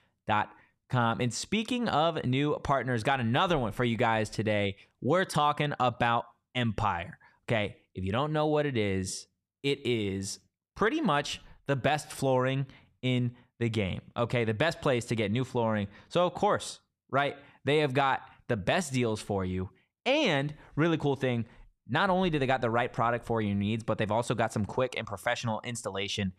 And speaking of new partners, got another one for you guys today. We're talking about Empire. Okay. If you don't know what it is, it is pretty much the best flooring in the game. Okay. The best place to get new flooring. So, of course, right? They have got the best deals for you. And really cool thing, not only do they got the right product for your needs, but they've also got some quick and professional installation